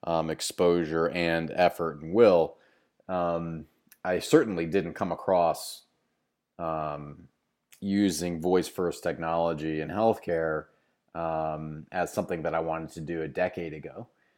Um, exposure and effort and will. Um, I certainly didn't come across um, using voice-first technology in healthcare um, as something that I wanted to do a decade ago.